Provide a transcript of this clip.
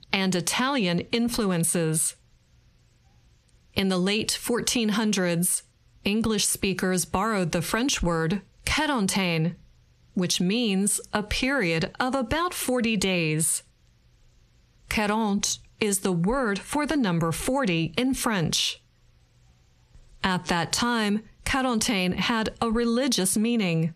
and Italian influences. In the late 1400s, English speakers borrowed the French word quarantaine, which means a period of about 40 days quarante is the word for the number forty in french. at that time quarantaine had a religious meaning